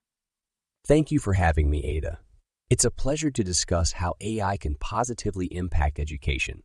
Thank you for having me, Ada. It's a pleasure to discuss how AI can positively impact education.